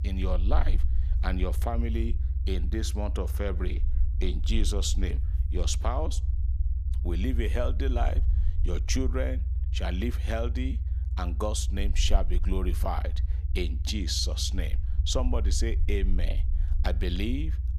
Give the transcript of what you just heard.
in your life and your family in this month of february in jesus name your spouse will live a healthy life your children shall live healthy and god's name shall be glorified in jesus name somebody say amen i believe